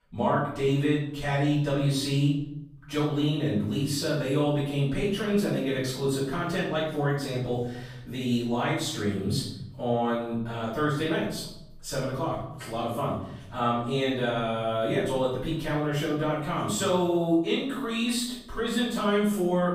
Mark, David, Caddy, W.C., Jolene, and Lisa. They all became patrons, and they get exclusive content, like for example, the live streams on uh, Thursday nights seven o'clock it's a lot of fun um, and uh, yeah it's all at the pete so increased prison time for